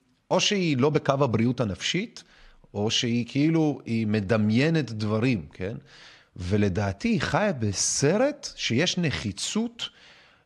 או שהיא לא בקו הבריאות הנפשית, או שהיא כאילו, היא מדמיינת דברים, כן? ולדעתי היא חיה בסרט שיש נחיצות.